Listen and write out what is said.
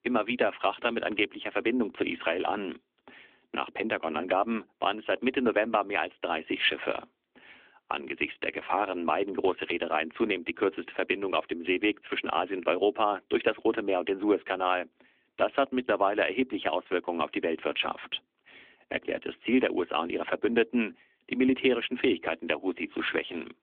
immer wieder Frachter mit angeblicher Verbindung zu Israel an. Nach Pentagon-Angaben waren es seit Mitte November mehr als 30 Schiffe. Angesichts der Gefahren meiden große Reedereien zunehmend die kürzeste Verbindung auf dem Seeweg zwischen Asien und Europa durch das Rote Meer und den Suezkanal. Das hat mittlerweile erhebliche Auswirkungen auf die Weltwirtschaft. Erklärt das Ziel der USA und ihrer Verbündeten, die militärischen Fähigkeiten der Houthi zu schwächen.